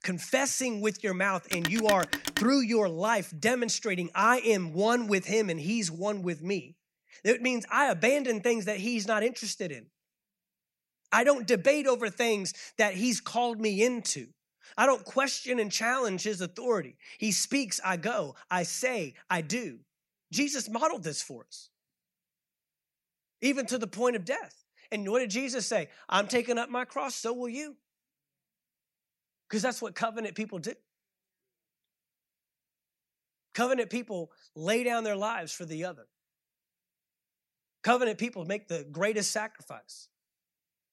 confessing with your mouth and you are through your life demonstrating, I am one with him and he's one with me. It means I abandon things that he's not interested in. I don't debate over things that he's called me into. I don't question and challenge his authority. He speaks, I go, I say, I do. Jesus modeled this for us. Even to the point of death. And what did Jesus say? I'm taking up my cross, so will you. Because that's what covenant people do. Covenant people lay down their lives for the other. Covenant people make the greatest sacrifice.